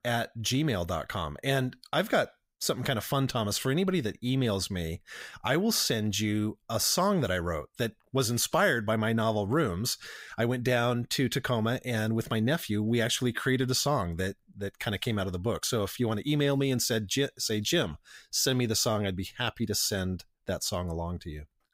at gmail.com and i've got something kind of fun Thomas for anybody that emails me I will send you a song that I wrote that was inspired by my novel rooms I went down to Tacoma and with my nephew we actually created a song that that kind of came out of the book so if you want to email me and said say Jim send me the song I'd be happy to send that song along to you